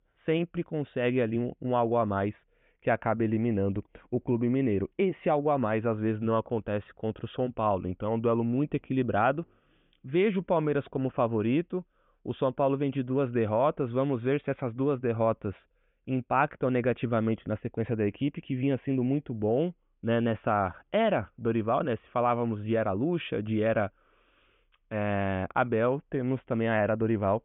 sempre consegue ali um, um algo a mais que acaba eliminando o Clube Mineiro. Esse algo a mais às vezes não acontece contra o São Paulo, então é um duelo muito equilibrado. Vejo o Palmeiras como favorito, o São Paulo vem de duas derrotas, vamos ver se essas duas derrotas impactam negativamente na sequência da equipe, que vinha sendo muito bom né, nessa era do rival, né? se falávamos de era luxa, de era... É, Abel, temos também a era do